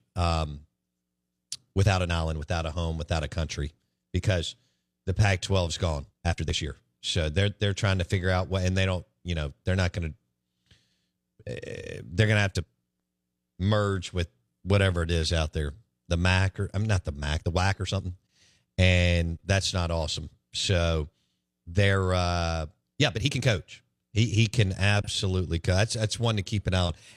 um, without an island without a home without a country because the pac 12's gone after this year so they're they're trying to figure out what and they don't you know they're not gonna they're gonna have to merge with whatever it is out there the mac or i'm mean, not the mac the whack or something and that's not awesome so they're uh yeah but he can coach he he can absolutely coach. That's, that's one to keep an eye on